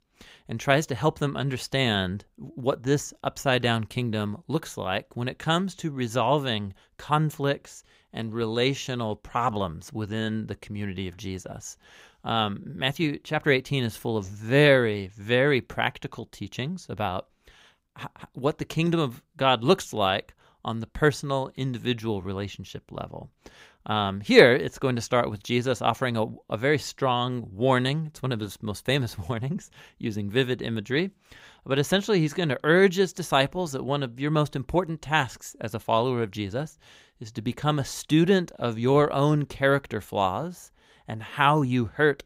and tries to help them understand what this upside down kingdom looks like when it comes to resolving conflicts and relational problems within the community of Jesus. Um, Matthew chapter 18 is full of very, very practical teachings about h- what the kingdom of God looks like. On the personal individual relationship level. Um, here it's going to start with Jesus offering a, a very strong warning. It's one of his most famous warnings using vivid imagery. But essentially, he's going to urge his disciples that one of your most important tasks as a follower of Jesus is to become a student of your own character flaws and how you hurt